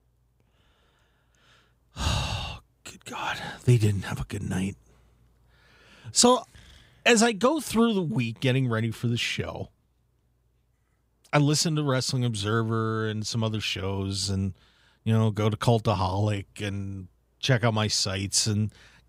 Oh, good God. They didn't have a good night. So, as I go through the week getting ready for the show, I listen to Wrestling Observer and some other shows, and, you know, go to Cultaholic and check out my sites and